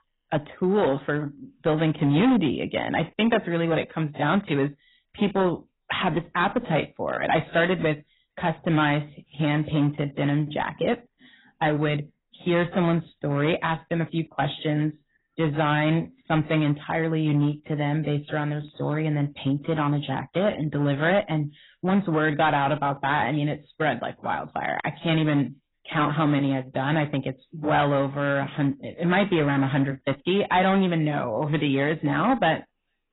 a tool for building community again i think that's really what it comes down to is people have this appetite for it i started with customized hand painted denim jackets i would hear someone's story ask them a few questions Design something entirely unique to them based around their story and then paint it on a jacket and deliver it. And once word got out about that, I mean it spread like wildfire. I can't even count how many I've done. I think it's well over hundred, it might be around 150. I don't even know over the years now, but